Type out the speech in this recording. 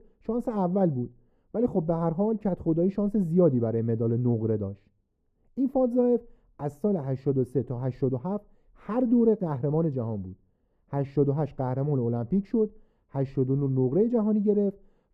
شانس اول بود. ولی خب به هر حال کت خدای شانس زیادی برای مدال نقره داشت. این فادزایف از سال 83 تا 87 هر دوره قهرمان جهان بود. 88 قهرمان المپیک شد، 82 نقره جهانی گرفت